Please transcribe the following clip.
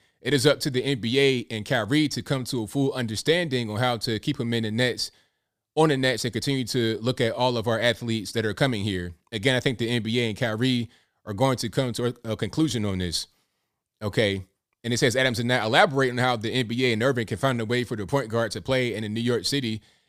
it is up to the NBA and Kyrie to come to a full understanding on how to keep them in the nets, on the nets, and continue to look at all of our athletes that are coming here. Again, I think the NBA and Kyrie are going to come to a conclusion on this. Okay. And it says Adams and not elaborate on how the NBA and Irving can find a way for the point guard to play in a New York City